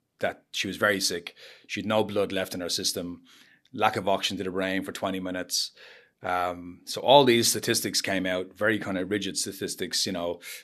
that she was very sick, she had no blood left in her system, lack of oxygen to the brain for 20 minutes. Um, so all these statistics came out very kind of rigid statistics, you know,